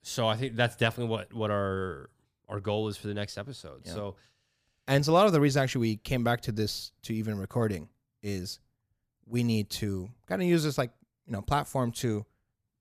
So I think that's definitely what, what our our goal is for the next episode. Yeah. So, and so a lot of the reason actually we came back to this to even recording is we need to kind of use this like you know platform to